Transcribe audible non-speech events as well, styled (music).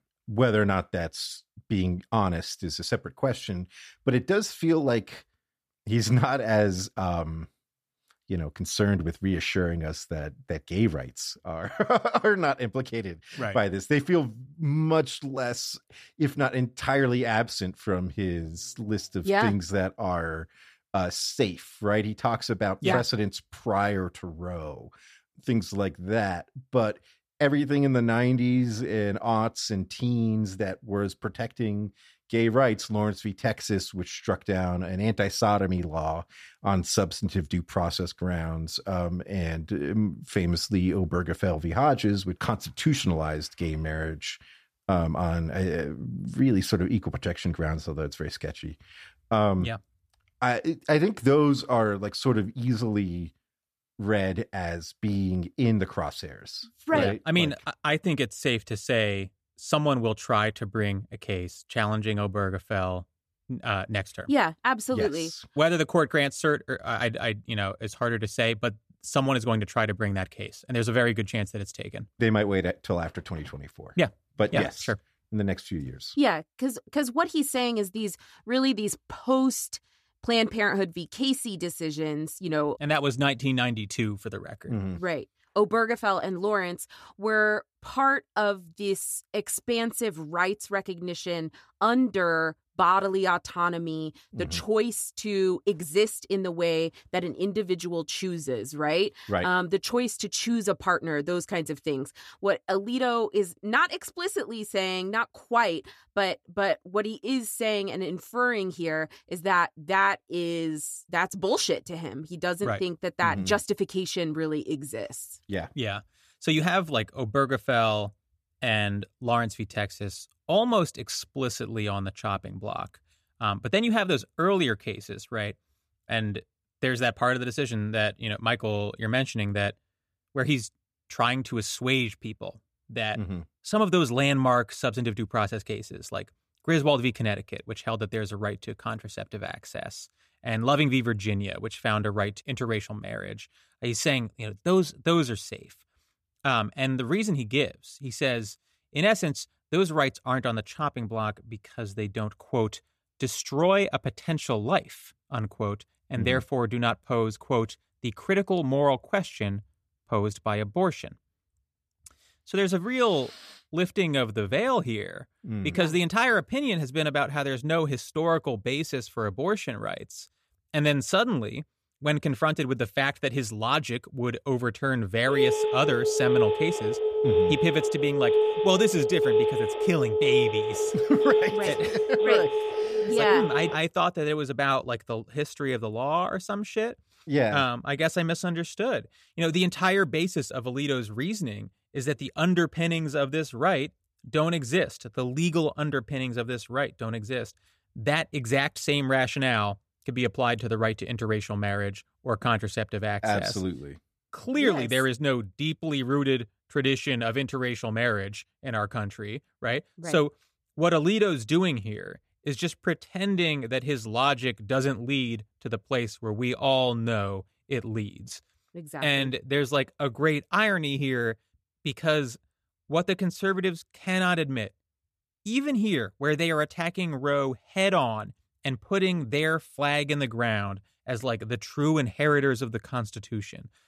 Whether or not that's being honest is a separate question, but it does feel like he's not as. Um, you know, concerned with reassuring us that that gay rights are (laughs) are not implicated right. by this, they feel much less, if not entirely absent, from his list of yeah. things that are uh, safe. Right? He talks about yeah. precedents prior to Roe, things like that. But everything in the nineties and aughts and teens that was protecting. Gay rights, Lawrence v. Texas, which struck down an anti-sodomy law on substantive due process grounds, um, and famously Obergefell v. Hodges, which constitutionalized gay marriage um, on a, a really sort of equal protection grounds, although it's very sketchy. Um, yeah, I, I think those are like sort of easily read as being in the crosshairs. Right. Yeah. I mean, like, I think it's safe to say someone will try to bring a case challenging Obergefell uh, next term. Yeah, absolutely. Yes. Whether the court grants cert, or, I, I, you know, it's harder to say, but someone is going to try to bring that case. And there's a very good chance that it's taken. They might wait until after 2024. Yeah. But yeah, yes, sure. in the next few years. Yeah, because what he's saying is these, really these post-planned parenthood v. Casey decisions, you know. And that was 1992 for the record. Mm-hmm. Right. Obergefell and Lawrence were... Part of this expansive rights recognition under bodily autonomy, the mm-hmm. choice to exist in the way that an individual chooses, right? Right. Um, the choice to choose a partner, those kinds of things. What Alito is not explicitly saying, not quite, but but what he is saying and inferring here is that that is that's bullshit to him. He doesn't right. think that that mm-hmm. justification really exists. Yeah. Yeah. So you have like Obergefell and Lawrence v. Texas almost explicitly on the chopping block. Um, but then you have those earlier cases, right? And there's that part of the decision that, you know, Michael, you're mentioning that where he's trying to assuage people that mm-hmm. some of those landmark substantive due process cases like Griswold v. Connecticut, which held that there's a right to contraceptive access and Loving v. Virginia, which found a right to interracial marriage. He's saying, you know, those those are safe. Um, and the reason he gives, he says, in essence, those rights aren't on the chopping block because they don't, quote, destroy a potential life, unquote, and mm. therefore do not pose, quote, the critical moral question posed by abortion. So there's a real lifting of the veil here mm. because the entire opinion has been about how there's no historical basis for abortion rights. And then suddenly, when confronted with the fact that his logic would overturn various other seminal cases, mm-hmm. he pivots to being like, well, this is different because it's killing babies. (laughs) right. Right. That, (laughs) right. Yeah. Like, hmm, I, I thought that it was about, like, the history of the law or some shit. Yeah. Um, I guess I misunderstood. You know, the entire basis of Alito's reasoning is that the underpinnings of this right don't exist. The legal underpinnings of this right don't exist. That exact same rationale... Could be applied to the right to interracial marriage or contraceptive access. Absolutely. Clearly, there is no deeply rooted tradition of interracial marriage in our country, right? right? So, what Alito's doing here is just pretending that his logic doesn't lead to the place where we all know it leads. Exactly. And there's like a great irony here because what the conservatives cannot admit, even here where they are attacking Roe head on. And putting their flag in the ground as like the true inheritors of the Constitution.